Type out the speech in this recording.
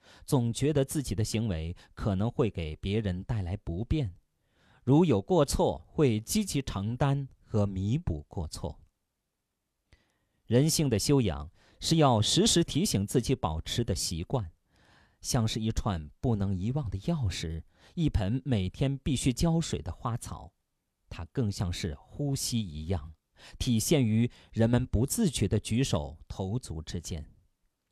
，总觉得自己的行为可能会给别人带来不便，如有过错会积极承担和弥补过错。人性的修养。是要时时提醒自己保持的习惯，像是一串不能遗忘的钥匙，一盆每天必须浇水的花草。它更像是呼吸一样，体现于人们不自觉的举手投足之间